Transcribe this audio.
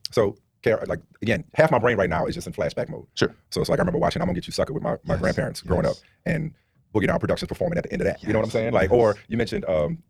So, care like again, half my brain right now is just in flashback mode. Sure. So it's like I remember watching I'm Gonna Get You Sucker with my my yes. grandparents yes. growing up, and boogie Down productions performing at the end of that yes. you know what i'm saying like yes. or you mentioned um,